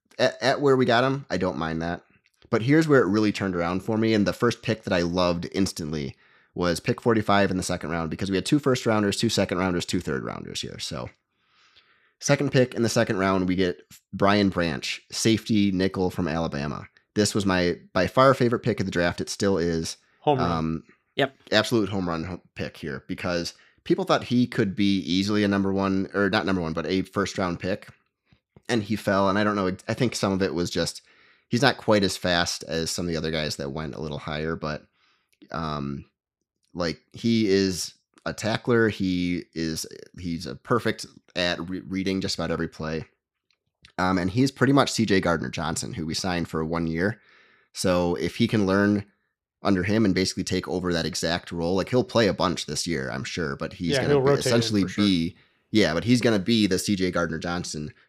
at, at where we got him, I don't mind that. But here's where it really turned around for me. And the first pick that I loved instantly was pick 45 in the second round because we had two first rounders, two second rounders, two third rounders here. So, second pick in the second round, we get Brian Branch, safety nickel from Alabama. This was my by far favorite pick of the draft. It still is home run um, yep, absolute home run pick here because people thought he could be easily a number one or not number one, but a first round pick and he fell and I don't know I think some of it was just he's not quite as fast as some of the other guys that went a little higher, but um like he is a tackler he is he's a perfect at re- reading just about every play. Um, and he's pretty much cJ. Gardner Johnson, who we signed for one year. So if he can learn under him and basically take over that exact role, like he'll play a bunch this year, I'm sure. but he's yeah, gonna be, essentially be, sure. yeah, but he's going to be the cJ. Gardner Johnson